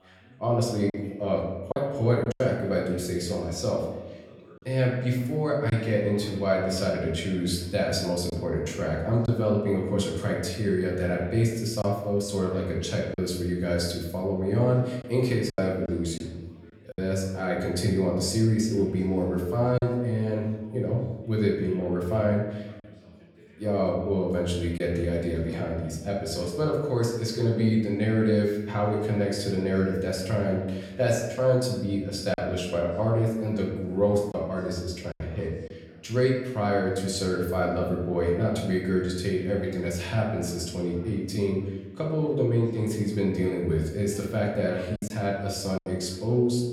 Honestly, a quite poetic track if I do say so myself. And before I get into why I decided to choose that as the most important track, I'm developing, of course, a criteria that I based this off of, sort of like a checklist for you guys to follow me on in case I ever lose you. As I continue on the series, it will be more refined, and you know, with it being more refined, Y'all will eventually get the idea behind these episodes, but of course, it's gonna be the narrative how it connects to the narrative that's trying that's trying to be established by the artist and the growth the artist is trying to hit. Drake, prior to certified Lover Boy, not to regurgitate everything that's happened since 2018, a couple of the main things he's been dealing with is the fact that he's had a son exposed